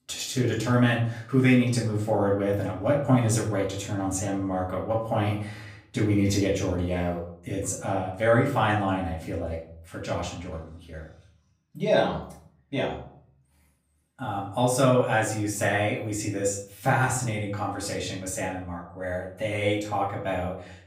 to determine who they need to move forward with, and at what point is it right to turn on Sam and Mark? At what point do we need to get Jordy out? It's a very fine line I feel like for Josh and Jordan here. Yeah. Yeah. Um, also, as you say, we see this fascinating conversation with Sam and Mark where they talk about